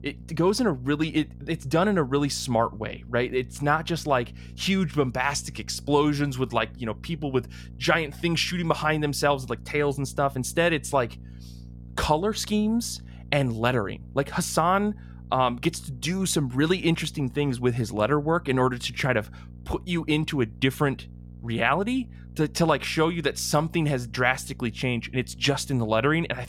It goes in a really it. It's done in a really smart way, right? It's not just like huge bombastic explosions with like you know people with giant things shooting behind themselves with like tails and stuff. Instead, it's like color schemes and lettering. Like Hassan um, gets to do some really interesting things with his letter work in order to try to put you into a different reality to to like show you that something has drastically changed, and it's just in the lettering. And I